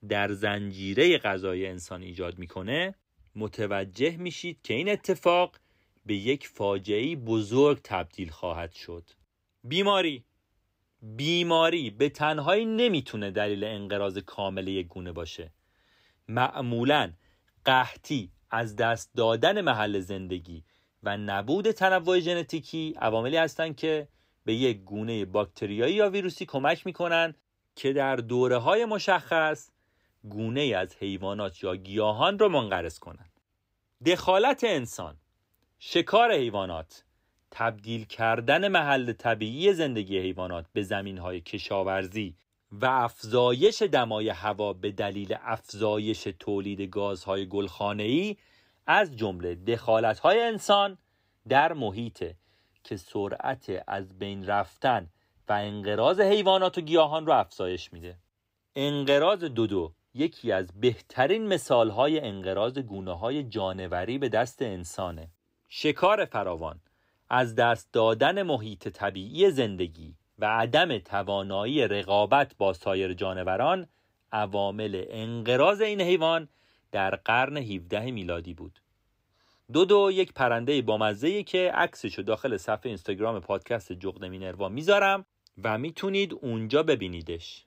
در زنجیره غذای انسان ایجاد میکنه متوجه میشید که این اتفاق به یک فاجعه بزرگ تبدیل خواهد شد بیماری بیماری به تنهایی نمیتونه دلیل انقراض کامل یک گونه باشه معمولا قحطی از دست دادن محل زندگی و نبود تنوع ژنتیکی عواملی هستند که به یک گونه باکتریایی یا ویروسی کمک میکنن که در دوره های مشخص گونه از حیوانات یا گیاهان را منقرض کنند. دخالت انسان شکار حیوانات تبدیل کردن محل طبیعی زندگی حیوانات به زمین های کشاورزی و افزایش دمای هوا به دلیل افزایش تولید گازهای گلخانه ای از جمله دخالت های انسان در محیط که سرعت از بین رفتن و انقراض حیوانات و گیاهان را افزایش میده انقراض دو دو یکی از بهترین مثال های انقراض گونه های جانوری به دست انسانه شکار فراوان از دست دادن محیط طبیعی زندگی و عدم توانایی رقابت با سایر جانوران عوامل انقراض این حیوان در قرن 17 میلادی بود دو دو یک پرنده ای بامزه که عکسش رو داخل صفحه اینستاگرام پادکست جغد مینروا میذارم و میتونید اونجا ببینیدش